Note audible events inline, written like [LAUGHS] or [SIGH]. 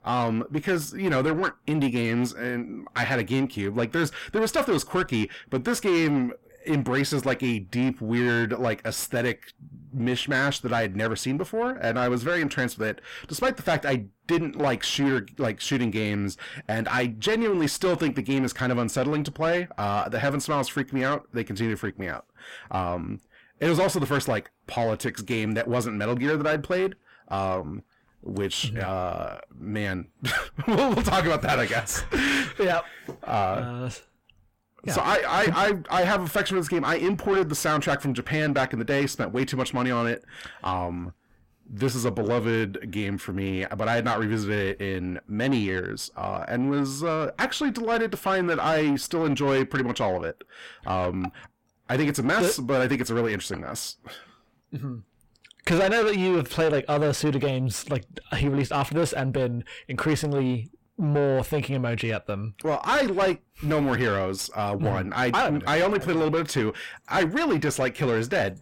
um, because you know there weren't indie games, and I had a GameCube. Like, there's there was stuff that was quirky, but this game embraces like a deep weird like aesthetic mishmash that i had never seen before and i was very entranced with it despite the fact i didn't like shooter like shooting games and i genuinely still think the game is kind of unsettling to play uh the heaven smiles freaked me out they continue to freak me out um it was also the first like politics game that wasn't metal gear that i'd played um which yeah. uh man [LAUGHS] we'll, we'll talk about that i guess [LAUGHS] yeah uh, uh. Yeah. so I I, I I have affection for this game i imported the soundtrack from japan back in the day spent way too much money on it um, this is a beloved game for me but i had not revisited it in many years uh, and was uh, actually delighted to find that i still enjoy pretty much all of it um, i think it's a mess the- but i think it's a really interesting mess because mm-hmm. i know that you have played like other pseudo games like he released after this and been increasingly more thinking emoji at them well i like no more heroes uh one mm-hmm. i i, know, I only I played know. a little bit of two i really dislike killer is dead